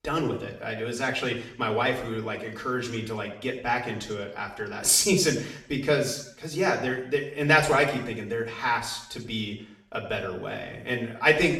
done with it it was actually my wife who like encouraged me to like get back into it after that season because because yeah there and that's why i keep thinking there has to be a better way and i think